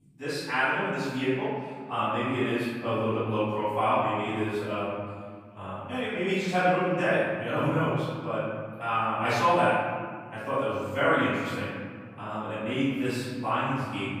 this avenue and this vehicle. Uh, maybe it is a little bit low profile. Maybe it is. Um, uh, maybe he just had an open day. You know, who knows? But um, I saw that. I thought that was very interesting, um, and it made this Lionsgate